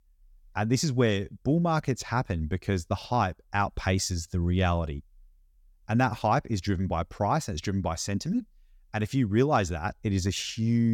and this is where bull markets happen because the hype outpaces the reality and that hype is driven by price and it's driven by sentiment and if you realize that it is a